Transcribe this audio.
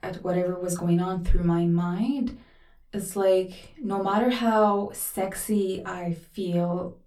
at whatever was going on through my mind, it's like no matter how sexy I feel,